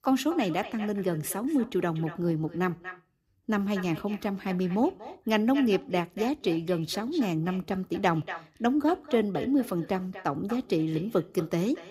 con số này đã tăng lên gần 60 triệu đồng một người một năm. Năm 2021, ngành nông nghiệp đạt giá trị gần 6.500 tỷ đồng, đóng góp trên 70% tổng giá trị lĩnh vực kinh tế.